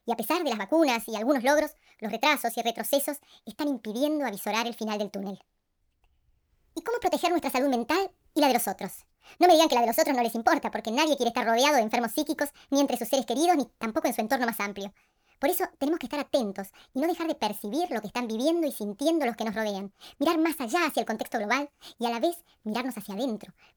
Y a pesar de las vacunas y algunos logros, los retrasos y retrocesos están impidiendo avisorar el final del túnel. ¿Y cómo proteger nuestra salud mental y la de los otros? No me digan que la de los otros no les importa, porque nadie quiere estar rodeado de enfermos psíquicos, ni entre sus seres queridos, ni tampoco en su entorno más amplio. Por eso tenemos que estar atentos y no dejar de percibir lo que están viviendo y sintiendo los que nos rodean, mirar más allá hacia el contexto global y a la vez mirarnos hacia adentro